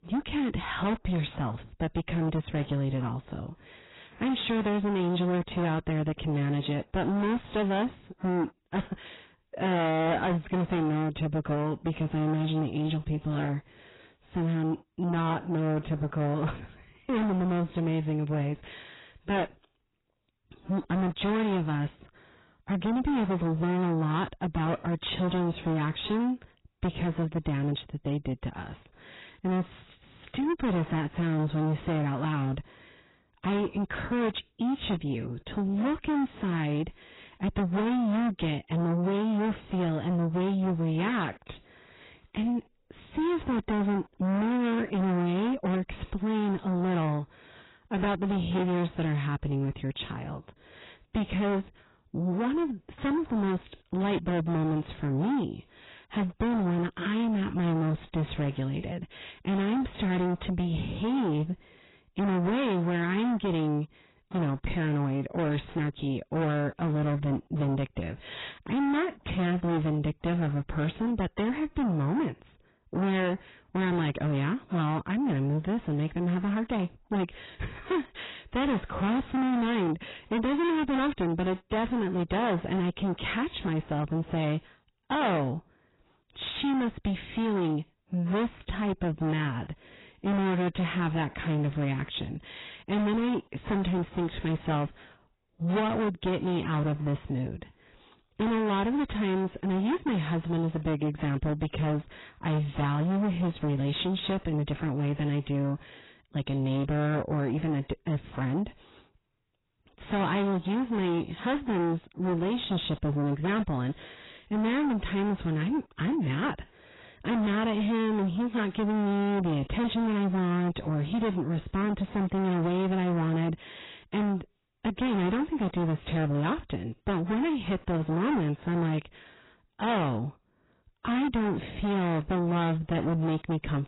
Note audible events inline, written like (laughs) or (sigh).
you can't help yourself but become dysregulated, also. I'm sure there's an angel or two out there that can manage it, but most of us, uh, I was going to say neurotypical because I imagine the angel people are somehow not neurotypical in the most amazing of ways. But a majority of us are going to be able to learn a lot about our children's reaction. Because of the damage that they did to us. And as stupid as that sounds when you say it out loud, I encourage each of you to look inside at the way you get and the way you feel and the way you react and see if that doesn't mirror in a way or explain a little about the behaviors that are happening with your child. Because one of some of the most light bulb moments for me have been when i'm at my most dysregulated and i'm starting to behave in a way where i'm getting you know paranoid or snarky or a little vindictive i'm not terribly vindictive of a person but there have been moments where where i'm like oh yeah well i'm going to move this and make them have a hard day like (laughs) that has crossed my mind it doesn't happen often but it definitely does and i can catch myself and say oh she must be feeling this type of mad in order to have that kind of reaction and then i sometimes think to myself what would get me out of this mood and a lot of the times and i use my husband as a big example because i value his relationship in a different way than i do like a neighbor or even a, a friend so i will use my husband's relationship as an example and and there have been times when I'm, I'm mad. I'm mad at him and he's not giving me the attention that I want, or he didn't respond to something in a way that I wanted. And again, I don't think I do this terribly often, but when I hit those moments, I'm like, oh, I don't feel the love that would make me